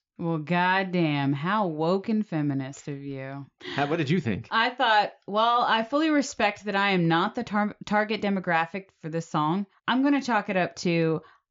well goddamn how woke and feminist of you how, what did you think i thought well i fully respect that i am not the tar- target demographic for this song i'm going to chalk it up to